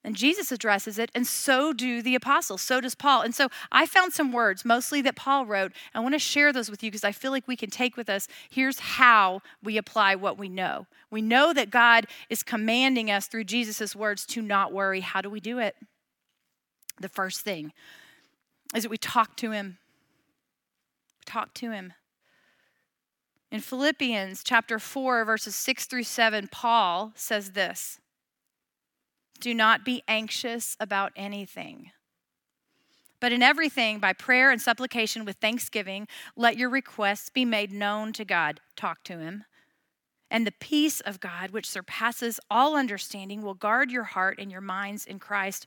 And Jesus addresses it, and so do the apostles. So does Paul. And so I found some words, mostly that Paul wrote. I want to share those with you because I feel like we can take with us here's how we apply what we know. We know that God is commanding us through Jesus' words to not worry. How do we do it? The first thing is that we talk to Him, talk to Him in philippians chapter 4 verses 6 through 7 paul says this do not be anxious about anything but in everything by prayer and supplication with thanksgiving let your requests be made known to god talk to him and the peace of god which surpasses all understanding will guard your heart and your minds in christ